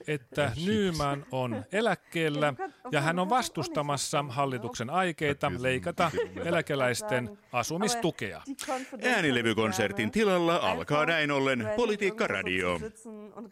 että Nyman on eläkkeellä. Ja hän on vastustamassa hallituksen aikeita leikata eläkeläisten asumistukea. Äänilevykonsertin tilalla alkaa näin ollen Politiikka Radio.